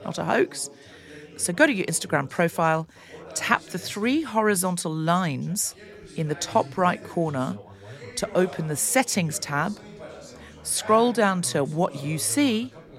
not a hoax. So go to your Instagram profile, tap the three horizontal lines in the top right corner to open the settings tab, scroll down to what you see.